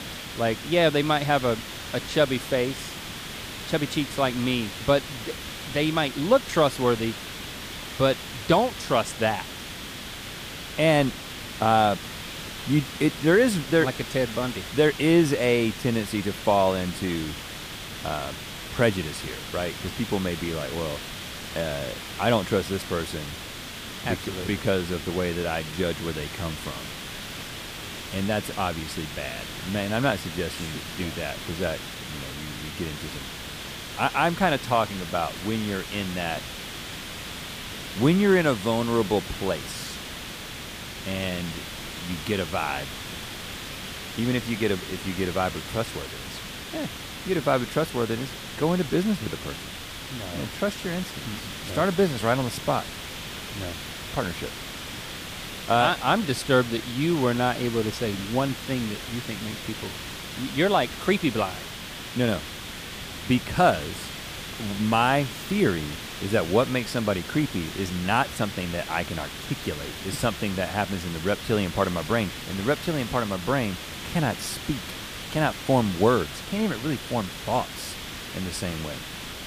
Like, yeah, they might have a, a chubby face, chubby cheeks like me, but th- they might look trustworthy, but don't trust that. And, uh, you it there is there. like a ted bundy there is a tendency to fall into uh, prejudice here right because people may be like well uh, i don't trust this person Absolutely. Beca- because of the way that i judge where they come from and that's obviously bad I'm not, and i'm not suggesting you Sh- do yeah. that because that you know you, you get into some I, i'm kind of talking about when you're in that when you're in a vulnerable place and. You get a vibe. Even if you get a if you get a vibe of trustworthiness, hey, you get a vibe of trustworthiness. Go into business with a person. No, you know, trust your instincts. Mm-mm, Start no. a business right on the spot. No partnership. Uh, I, I'm disturbed that you were not able to say one thing that you think makes people. You're like creepy blind. No, no, because my theory is that what makes somebody creepy is not something that I can articulate is something that happens in the reptilian part of my brain and the reptilian part of my brain cannot speak cannot form words can't even really form thoughts in the same way